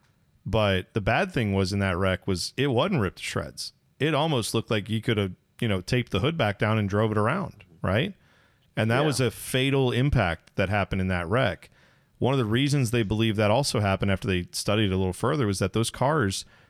But the bad thing was in that wreck was it wasn't ripped to shreds. It almost looked like you could have, you know, taped the hood back down and drove it around, right? And that yeah. was a fatal impact that happened in that wreck. One of the reasons they believe that also happened after they studied it a little further was that those cars